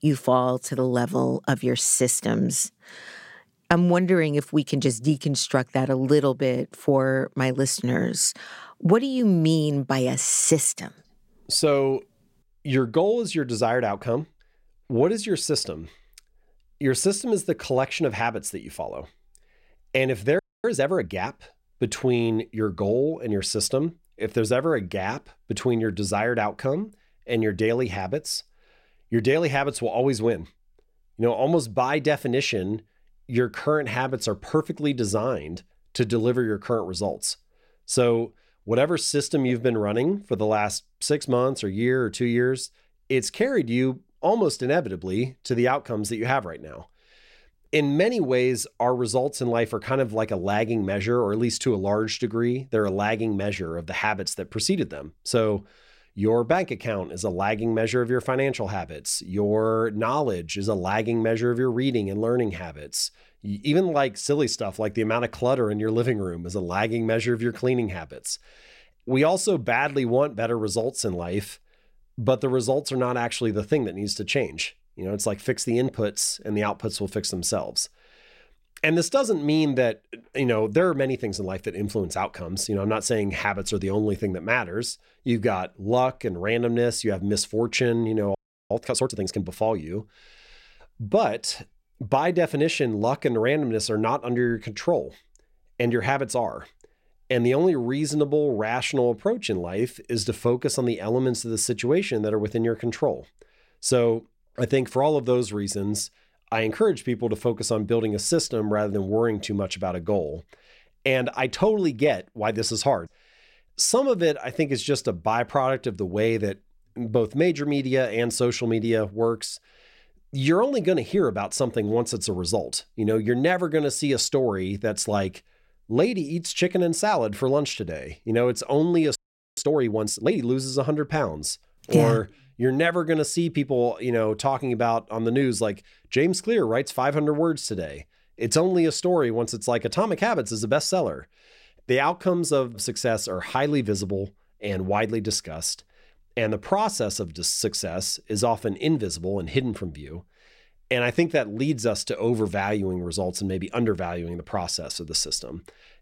you fall to the level of your systems i'm wondering if we can just deconstruct that a little bit for my listeners what do you mean by a system so your goal is your desired outcome. What is your system? Your system is the collection of habits that you follow. And if there is ever a gap between your goal and your system, if there's ever a gap between your desired outcome and your daily habits, your daily habits will always win. You know, almost by definition, your current habits are perfectly designed to deliver your current results. So, Whatever system you've been running for the last six months or year or two years, it's carried you almost inevitably to the outcomes that you have right now. In many ways, our results in life are kind of like a lagging measure, or at least to a large degree, they're a lagging measure of the habits that preceded them. So, your bank account is a lagging measure of your financial habits, your knowledge is a lagging measure of your reading and learning habits. Even like silly stuff like the amount of clutter in your living room is a lagging measure of your cleaning habits. We also badly want better results in life, but the results are not actually the thing that needs to change. You know, it's like fix the inputs and the outputs will fix themselves. And this doesn't mean that, you know, there are many things in life that influence outcomes. You know, I'm not saying habits are the only thing that matters. You've got luck and randomness, you have misfortune, you know, all sorts of things can befall you. But by definition luck and randomness are not under your control and your habits are and the only reasonable rational approach in life is to focus on the elements of the situation that are within your control. So, I think for all of those reasons I encourage people to focus on building a system rather than worrying too much about a goal. And I totally get why this is hard. Some of it I think is just a byproduct of the way that both major media and social media works you're only going to hear about something once it's a result you know you're never going to see a story that's like lady eats chicken and salad for lunch today you know it's only a story once lady loses 100 pounds yeah. or you're never going to see people you know talking about on the news like james clear writes 500 words today it's only a story once it's like atomic habits is a bestseller the outcomes of success are highly visible and widely discussed and the process of success is often invisible and hidden from view. And I think that leads us to overvaluing results and maybe undervaluing the process of the system.